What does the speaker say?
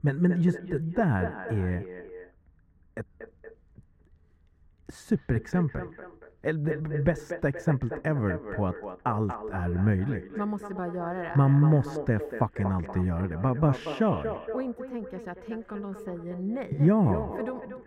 Men, men just det där är ett superexempel det bästa exemplet ever på att allt är möjligt. Man måste bara göra det. Man måste fucking alltid göra det. B- bara kör. Och inte tänka så att tänk om de säger nej. Ja. För, de,